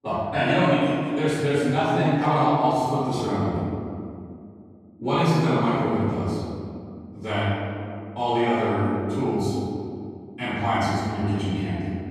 Now You not there's, there's nothing. How about I'll, I'll flip this around on you? What is it that a microwave does that all the other tools and appliances in your kitchen can't do.